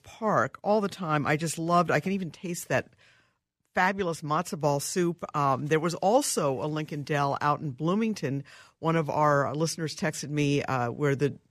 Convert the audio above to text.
park all the time i just loved i can even taste that fabulous matzo ball soup um, there was also a lincoln dell out in bloomington one of our listeners texted me uh, where